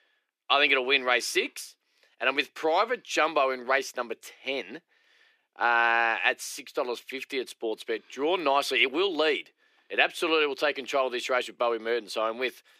I think it'll win race six. And I'm with Private Jumbo in race number 10 uh, at $6.50 at Sports Bet. Draw nicely. It will lead. It absolutely will take control of this race with Bowie Merton. So I'm with